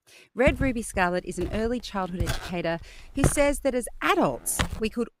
Red Ruby Scarlet is an early childhood educator who says that as adults, we could